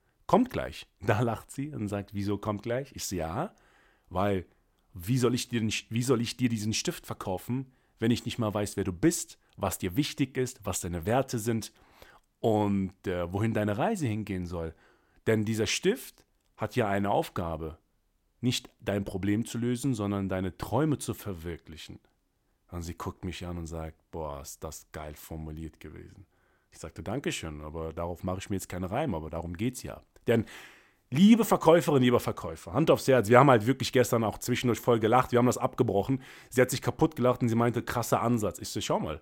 Kommt gleich. Da lacht sie und sagt, wieso kommt gleich? Ich sehe, so, ja, weil wie soll, ich dir denn, wie soll ich dir diesen Stift verkaufen, wenn ich nicht mal weiß, wer du bist, was dir wichtig ist, was deine Werte sind und äh, wohin deine Reise hingehen soll. Denn dieser Stift hat ja eine Aufgabe, nicht dein Problem zu lösen, sondern deine Träume zu verwirklichen. Und sie guckt mich an und sagt, boah, ist das geil formuliert gewesen. Ich sagte, danke schön, aber darauf mache ich mir jetzt keine Reim, aber darum geht es ja. Denn, liebe Verkäuferin, lieber Verkäufer, Hand aufs Herz, wir haben halt wirklich gestern auch zwischendurch voll gelacht, wir haben das abgebrochen. Sie hat sich kaputt gelacht und sie meinte, krasser Ansatz. Ich so, schau mal,